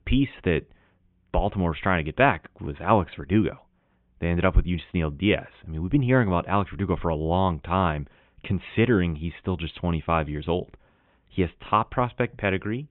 piece that Baltimore was trying to get back was Alex Verdugo. They ended up with you, Diaz. I mean, we've been hearing about Alex Verdugo for a long time, considering he's still just 25 years old. He has top prospect pedigree,